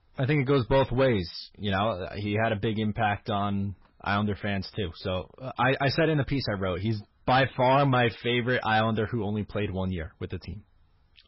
I think it goes both ways. You know, he had a big impact on Islander fans too. So I I said in the piece I wrote, he's by far my favorite Islander who only played one year with the team.